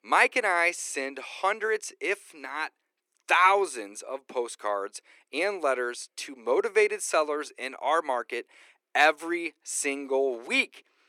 Mike and I send hundreds, if not thousands, of postcards and letters to motivated sellers in our market every single week.